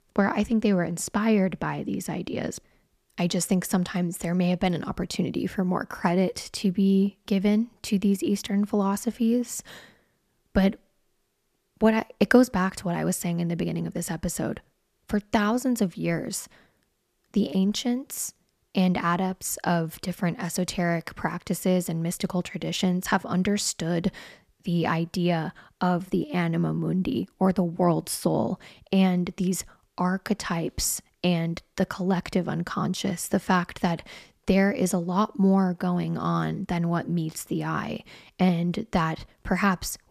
where I think they were inspired by these ideas. I just think sometimes there may have been an opportunity for more credit to be given to these Eastern philosophies. But what I, it goes back to what I was saying in the beginning of this episode: for thousands of years, the ancients. And adepts of different esoteric practices and mystical traditions have understood the idea of the anima mundi or the world soul and these archetypes and the collective unconscious. The fact that there is a lot more going on than what meets the eye, and that perhaps